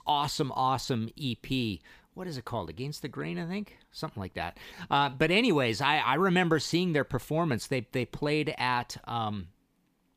awesome, awesome EP. What is it called? Against the Grain, I think. Something like that. Uh, but anyways, I, I remember seeing their performance. They they played at um,